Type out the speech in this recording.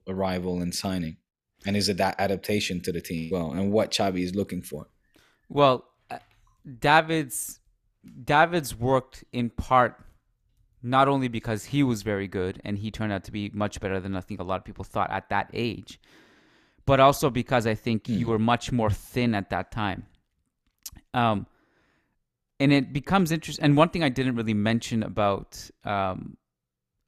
arrival and signing and his that adapt- adaptation to the team well, and what Chavi is looking for well, uh, david's David's worked in part not only because he was very good and he turned out to be much better than I think a lot of people thought at that age. But also because I think mm-hmm. you were much more thin at that time. Um, and it becomes interesting. and one thing I didn't really mention about um,